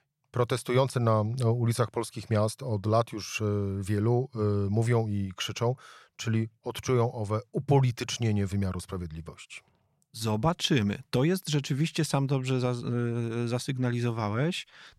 y, protestujący na, na ulicach polskich miast od lat już y, wielu y, mówią i krzyczą, czyli odczują owe upolitycznienie wymiaru sprawiedliwości. Zobaczymy. To jest rzeczywiście, sam dobrze zasygnalizowałeś,